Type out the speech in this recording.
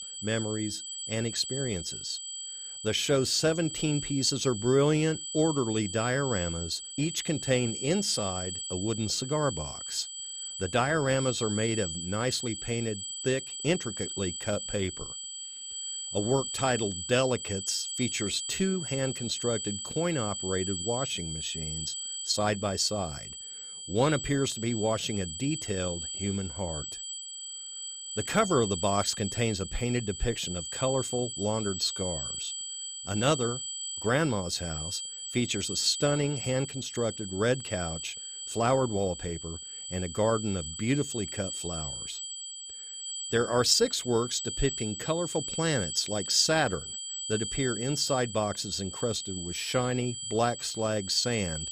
memories, and experiences. The show's 17 pieces are brilliant orderly dioramas, each contained inside a wooden cigar box. The dioramas are made of nicely painted thick intricately cut paper. A work titled Delicates features two hand constructed coin operated washing machines side by side. One appears to be washing a detailed human heart. The cover of the box contains a painted depiction of colorful laundered scarves. Another, Grandma's House, features a stunning hand constructed red couch, flowered wallpaper, and a garden of beautifully cut flowers. There are six works depicting colorful planets like Saturn that appear inside boxes encrusted with shiny black slag sand